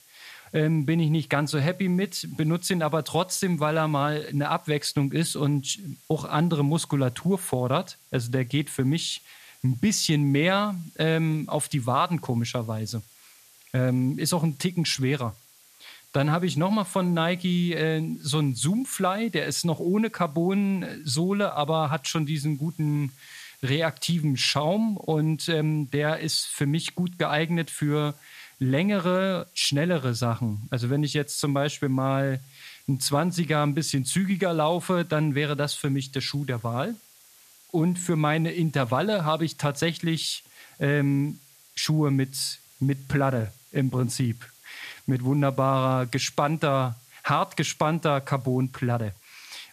bin ich nicht ganz so happy mit, benutze ihn aber trotzdem, weil er mal eine Abwechslung ist und auch andere Muskulatur fordert. Also der geht für mich ein bisschen mehr ähm, auf die Waden, komischerweise. Ähm, ist auch ein Ticken schwerer. Dann habe ich noch mal von Nike äh, so einen Zoomfly, der ist noch ohne carbon aber hat schon diesen guten reaktiven Schaum und ähm, der ist für mich gut geeignet für längere, schnellere Sachen. Also wenn ich jetzt zum Beispiel mal ein 20er ein bisschen zügiger laufe, dann wäre das für mich der Schuh der Wahl. Und für meine Intervalle habe ich tatsächlich ähm, Schuhe mit, mit Platte im Prinzip mit wunderbarer, gespannter, hart gespannter Carbonplatte.